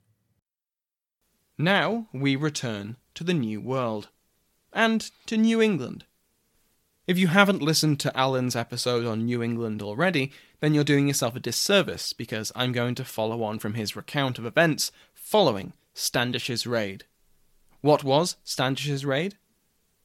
now we return to the new world and to new england if you haven't listened to alan's episode on new england already then you're doing yourself a disservice because i'm going to follow on from his recount of events following standish's raid what was standish's raid.